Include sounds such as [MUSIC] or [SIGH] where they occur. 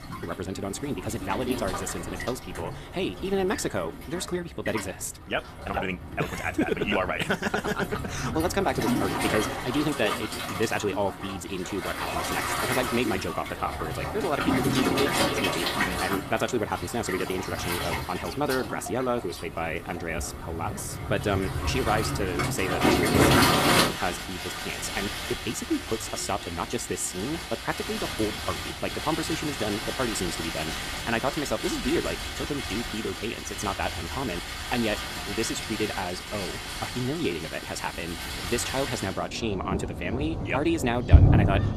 Represented on screen because it validates our existence and it tells people hey, even in Mexico, there's queer people that exist. Yep. I don't yep. have anything. Eloquent to add to that, but you are right. [LAUGHS] [LAUGHS] well, let's come back to this party because I do think that it this actually all feeds into what happens next. Because I made my joke off the top, where it's like, "There's a lot of people who pee their pants in this movie," mm-hmm. and that's actually what happens now. So we get the introduction of On Hell's Mother, Graciela, who is played by Andreas alas, but um, she arrives to say that the oldest son even has peed his pants. And it basically puts a stop to not just this scene, but practically the whole party, like the conversation is done, the party seems to be done. And I thought to myself, this is weird, like children do pee their pants. It's not that uncommon. And yet. This is treated as oh, a humiliating event has happened. This child has now brought shame onto the family. Yep. Party is now done, and I thought,